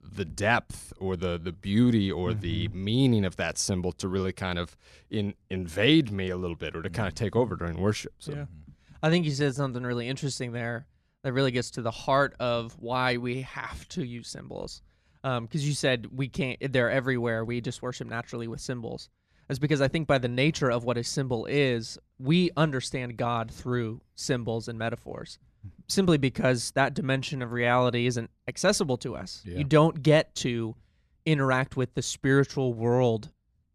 the depth or the, the beauty or mm-hmm. the meaning of that symbol to really kind of in, invade me a little bit or to mm-hmm. kind of take over during worship? So. Yeah. I think you said something really interesting there. That really gets to the heart of why we have to use symbols. Because um, you said we can't, they're everywhere. We just worship naturally with symbols. That's because I think by the nature of what a symbol is, we understand God through symbols and metaphors simply because that dimension of reality isn't accessible to us. Yeah. You don't get to interact with the spiritual world